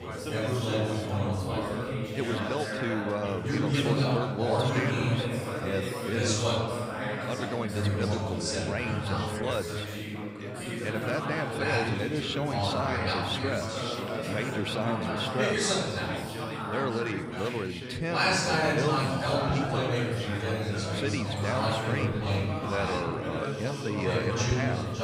it was built to uh, you know sort of third world standards, and it is undergoing just biblical rains and floods and if that dam fails and it is showing signs of stress major signs of stress there are literally, literally tens of millions of people cities downstream that are uh, in the uh, in the path